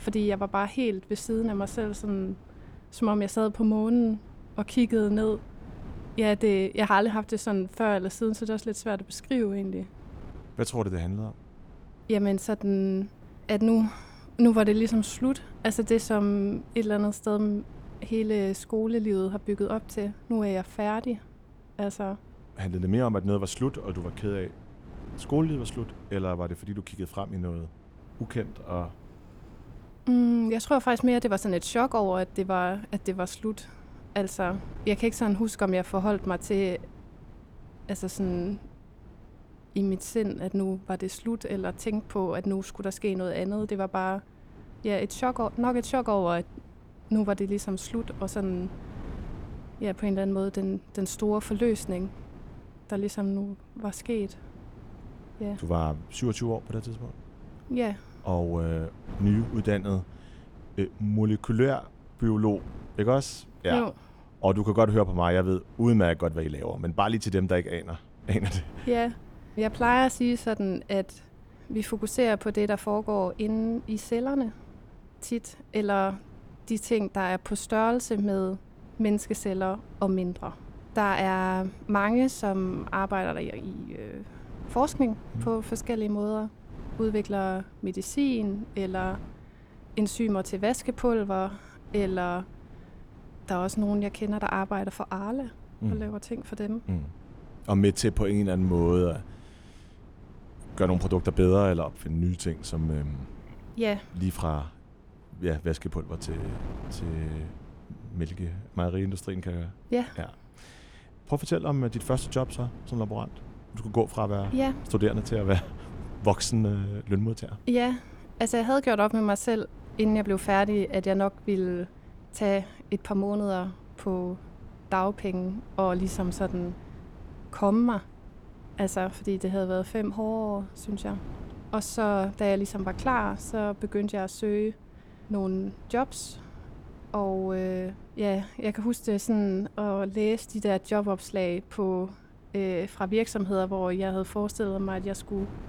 fordi jeg var bare helt ved siden af mig selv, sådan som om jeg sad på månen og kiggede ned. ja det, Jeg har aldrig haft det sådan før eller siden, så det er også lidt svært at beskrive egentlig. Hvad tror du, det handlede om? Jamen sådan, at nu nu var det ligesom slut. Altså det, som et eller andet sted hele skolelivet har bygget op til. Nu er jeg færdig. Altså... Handlede det mere om, at noget var slut, og du var ked af, at skolelivet var slut? Eller var det, fordi du kiggede frem i noget ukendt? Og... Mm, jeg tror faktisk mere, at det var sådan et chok over, at det var, at det var slut. Altså, jeg kan ikke sådan huske, om jeg forholdt mig til... Altså sådan, i mit sind, at nu var det slut Eller tænkt på, at nu skulle der ske noget andet Det var bare Ja, et chok over, nok et chok over At nu var det ligesom slut Og sådan, ja på en eller anden måde Den, den store forløsning Der ligesom nu var sket Ja Du var 27 år på det tidspunkt Ja Og øh, nyuddannet øh, molekylærbiolog Ikke også? Ja. Jo Og du kan godt høre på mig, jeg ved udmærket godt hvad I laver Men bare lige til dem der ikke aner, aner det Ja jeg plejer at sige sådan, at vi fokuserer på det, der foregår inde i cellerne tit, eller de ting, der er på størrelse med menneskeceller og mindre. Der er mange, som arbejder i øh, forskning på forskellige måder, udvikler medicin eller enzymer til vaskepulver, eller der er også nogen, jeg kender, der arbejder for Arle og mm. laver ting for dem. Mm. Og med til på en eller anden måde gøre nogle produkter bedre eller opfinde nye ting som øhm, yeah. lige fra ja, vaskepulver til til mælke industrien kan yeah. ja prøv at fortælle om dit første job så som laborant du skulle gå fra at være yeah. studerende til at være voksen øh, lønmodtager ja yeah. altså jeg havde gjort op med mig selv inden jeg blev færdig at jeg nok ville tage et par måneder på dagpenge og ligesom sådan komme mig Altså, fordi det havde været fem hårde år, synes jeg. Og så da jeg ligesom var klar, så begyndte jeg at søge nogle jobs. Og øh, ja, jeg kan huske det, sådan, at læse de der jobopslag på, øh, fra virksomheder, hvor jeg havde forestillet mig, at jeg skulle